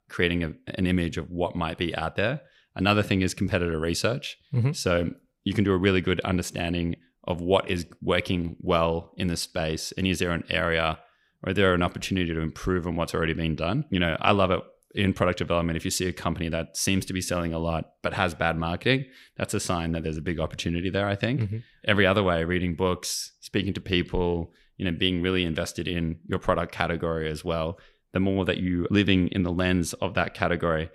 creating a, an image of what might be out there. Another thing is competitor research. Mm-hmm. So you can do a really good understanding of what is working well in the space, and is there an area or is there an opportunity to improve on what's already been done? You know, I love it. In product development, if you see a company that seems to be selling a lot but has bad marketing, that's a sign that there's a big opportunity there. I think mm-hmm. every other way, reading books, speaking to people, you know, being really invested in your product category as well. The more that you living in the lens of that category,